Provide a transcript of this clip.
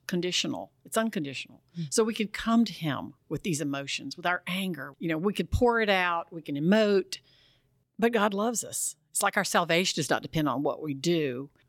conditional; it's unconditional. Mm-hmm. So we can come to Him with these emotions, with our anger. You know, we could pour it out; we can emote. But God loves us. It's like our salvation does not depend on what we do,